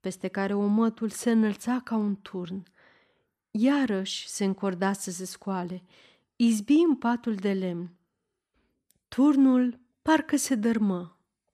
peste care omătul se înălța ca un turn iarăși se încorda să se scoale, izbi în patul de lemn. Turnul parcă se dărmă,